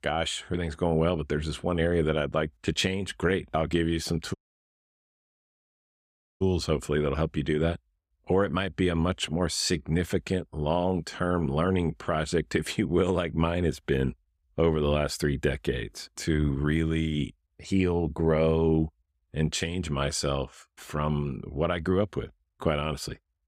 gosh, everything's going well, but there's this one area that I'd like to change. Great. I'll give you some tools. Hopefully that'll help you do that. Or it might be a much more significant long-term learning project, if you will, like mine has been over the last three decades to really heal, grow and change myself from what I grew up with, quite honestly.